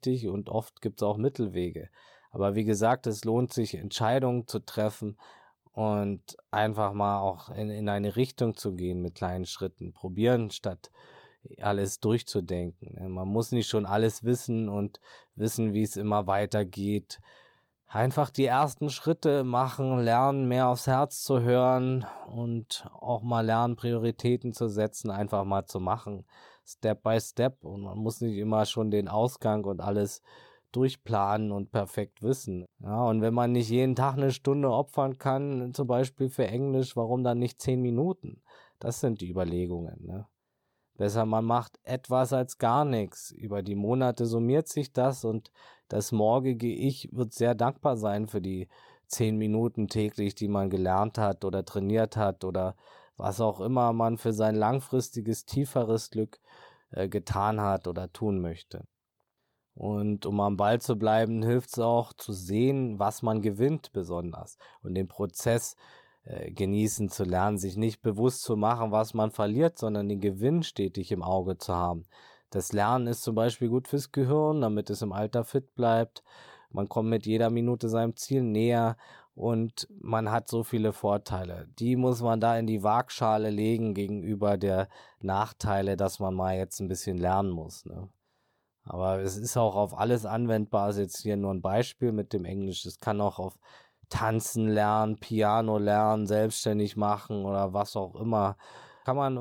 und oft gibt es auch Mittelwege. Aber wie gesagt, es lohnt sich, Entscheidungen zu treffen und einfach mal auch in, in eine Richtung zu gehen mit kleinen Schritten. Probieren, statt alles durchzudenken. Man muss nicht schon alles wissen und wissen, wie es immer weitergeht. Einfach die ersten Schritte machen, lernen, mehr aufs Herz zu hören und auch mal lernen, Prioritäten zu setzen, einfach mal zu machen. Step by step. Und man muss nicht immer schon den Ausgang und alles. Durchplanen und perfekt wissen. Ja, und wenn man nicht jeden Tag eine Stunde opfern kann, zum Beispiel für Englisch, warum dann nicht zehn Minuten? Das sind die Überlegungen. Ne? Besser, man macht etwas als gar nichts. Über die Monate summiert sich das und das morgige Ich wird sehr dankbar sein für die zehn Minuten täglich, die man gelernt hat oder trainiert hat oder was auch immer man für sein langfristiges, tieferes Glück äh, getan hat oder tun möchte. Und um am Ball zu bleiben, hilft es auch zu sehen, was man gewinnt besonders und den Prozess äh, genießen zu lernen, sich nicht bewusst zu machen, was man verliert, sondern den Gewinn stetig im Auge zu haben. Das Lernen ist zum Beispiel gut fürs Gehirn, damit es im Alter fit bleibt. Man kommt mit jeder Minute seinem Ziel näher und man hat so viele Vorteile. Die muss man da in die Waagschale legen gegenüber der Nachteile, dass man mal jetzt ein bisschen lernen muss. Ne? Aber es ist auch auf alles anwendbar. Es ist jetzt hier nur ein Beispiel mit dem Englisch. Es kann auch auf Tanzen lernen, Piano lernen, selbstständig machen oder was auch immer. Kann man